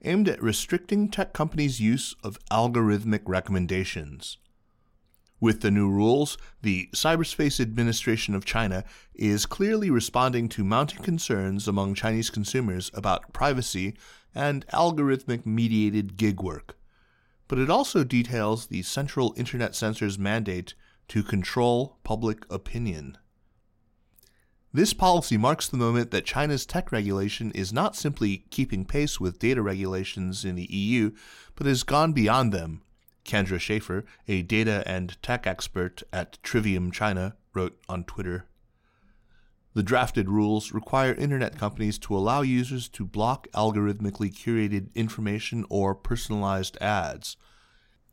aimed at restricting tech companies' use of algorithmic recommendations. With the new rules, the cyberspace administration of China is clearly responding to mounting concerns among Chinese consumers about privacy and algorithmic mediated gig work. But it also details the central internet censor's mandate to control public opinion. This policy marks the moment that China's tech regulation is not simply keeping pace with data regulations in the EU, but has gone beyond them. Kendra Schaefer, a data and tech expert at Trivium China, wrote on Twitter, "The drafted rules require internet companies to allow users to block algorithmically curated information or personalized ads,